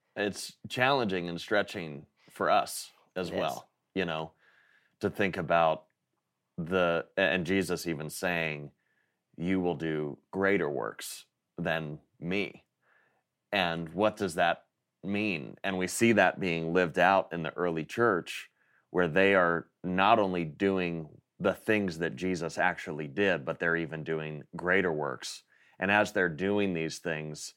it's challenging and stretching for us as it well, is. you know to think about the and Jesus even saying you will do greater works than me. And what does that mean? And we see that being lived out in the early church where they are not only doing the things that Jesus actually did but they're even doing greater works. And as they're doing these things,